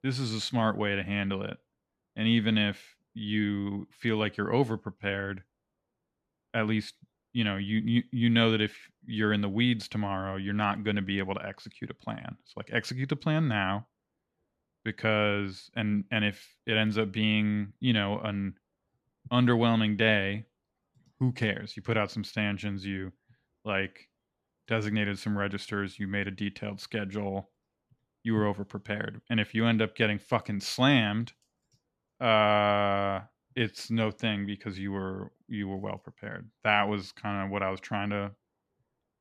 This is a smart way to handle it. And even if you feel like you're over prepared, at least you know you, you, you know that if you're in the weeds tomorrow, you're not gonna be able to execute a plan. So like execute the plan now because and and if it ends up being you know an underwhelming day who cares you put out some stanchions you like designated some registers you made a detailed schedule you were over prepared and if you end up getting fucking slammed uh it's no thing because you were you were well prepared that was kind of what i was trying to